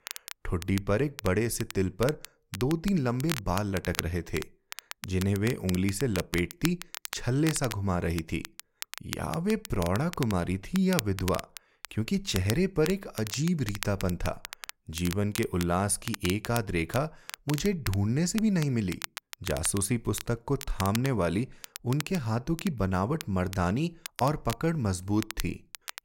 ठुड्डी पर एक बड़े से तिल पर दो तीन लंबे बाल लटक रहे थे जिन्हें वे उंगली से लपेटती छल्ले सा घुमा रही थी या वे प्रौड़ा कुमारी थी या विधवा क्योंकि चेहरे पर एक अजीब रीतापन था जीवन के उल्लास की एक रेखा मुझे ढूंढने से भी नहीं मिली जासूसी पुस्तक को थामने वाली उनके हाथों की बनावट मर्दानी और पकड़ मजबूत थी